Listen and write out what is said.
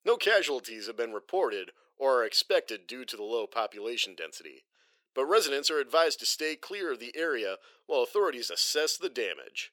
No casualties have been reported or are expected due to the low population density. But residents are advised to stay clear of the area while authorities assess the damage.